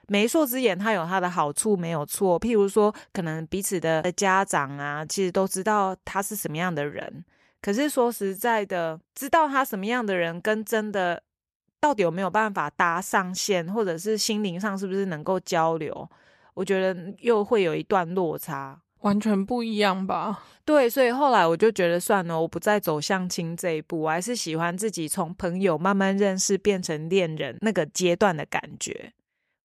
媒妁之言，它有它的好处，没有错。譬如说，可能彼此的家长啊，其实都知道他是什么样的人。可是说实在的，知道他什么样的人，跟真的到底有没有办法搭上线，或者是心灵上是不是能够交流，我觉得又会有一段落差，完全不一样吧？对，所以后来我就觉得算了，我不再走相亲这一步，我还是喜欢自己从朋友慢慢认识变成恋人那个阶段的感觉。